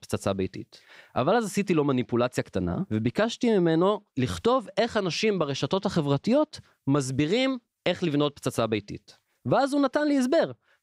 פצצה ביתית. אבל אז עשיתי לו מניפולציה קטנה, וביקשתי ממנו לכתוב איך אנשים ברשתות החברתיות מסבירים איך לבנות פצצה ביתית. ואז הוא נתן לי הסבר,